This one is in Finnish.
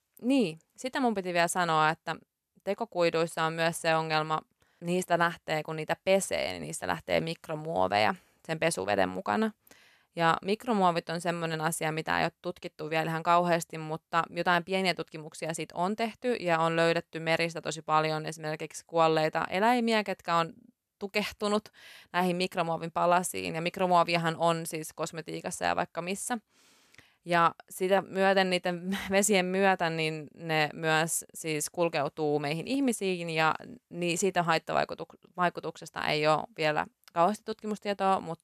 Niin, sitä mun piti vielä sanoa, että tekokuiduissa on myös se ongelma, niistä lähtee, kun niitä pesee, niin niistä lähtee mikromuoveja sen pesuveden mukana. Ja mikromuovit on semmoinen asia, mitä ei ole tutkittu vielä ihan kauheasti, mutta jotain pieniä tutkimuksia siitä on tehty ja on löydetty meristä tosi paljon esimerkiksi kuolleita eläimiä, ketkä on tukehtunut näihin mikromuovin palasiin. Ja mikromuoviahan on siis kosmetiikassa ja vaikka missä. Ja sitä myöten niiden vesien myötä, niin ne myös siis kulkeutuu meihin ihmisiin ja niin siitä haittavaikutuksesta ei ole vielä kauheasti tutkimustietoa,